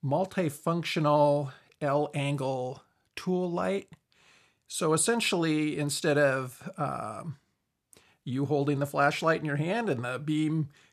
multifunctional L angle tool light. So essentially instead of um, you holding the flashlight in your hand and the beam